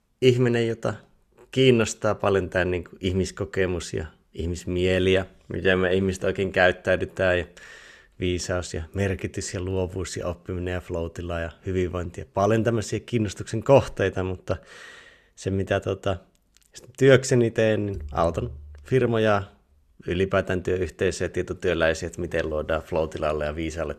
ihminen, jota kiinnostaa paljon tämä ihmiskokemus ja ihmismieli ja miten me ihmistä oikein käyttäydytään ja viisaus ja merkitys ja luovuus ja oppiminen ja floatilla ja hyvinvointi ja paljon tämmöisiä kiinnostuksen kohteita, mutta se mitä tuota, työkseni teen, niin auton firmoja ylipäätään työyhteisö- ja tietotyöläisiä, että miten luodaan flow ja viisaalle